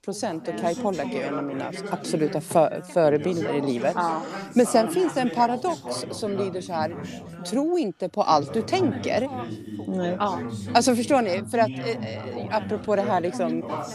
procent, och Kai Pollack är ju en av mina absoluta för- förebilder. i livet. Ja, Men sen finns det en paradox som lyder så här, tro inte på allt du tänker. Nej. Ja. Alltså Förstår ni? för att äh, Apropå det här liksom,